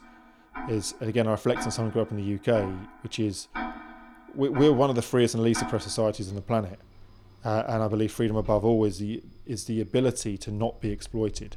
is, again, I reflect on someone who grew up in the UK, which is we, we're one of the freest and least oppressed societies on the planet. Uh, and I believe freedom above all is the, is the ability to not be exploited.